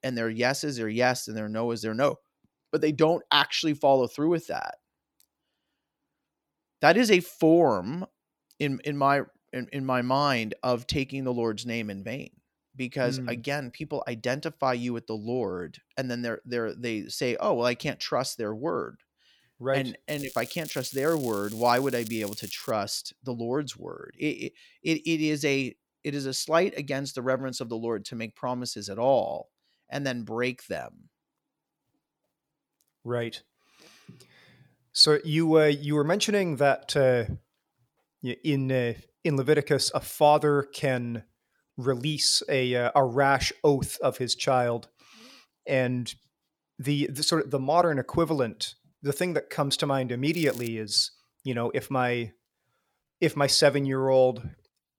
and their yeses are yes and their no is their no, but they don't actually follow through with that. That is a form in, in my, in, in my mind of taking the Lord's name in vain, because mm-hmm. again, people identify you with the Lord and then they're they're They say, Oh, well, I can't trust their word. Right and, and if I can't trust their word, why would I be able to trust the lord's word? It, it, it is a it is a slight against the reverence of the Lord to make promises at all and then break them right so you uh, you were mentioning that uh, in, uh, in Leviticus, a father can release a uh, a rash oath of his child, and the the sort of the modern equivalent. The thing that comes to mind immediately is, you know, if my if my seven year old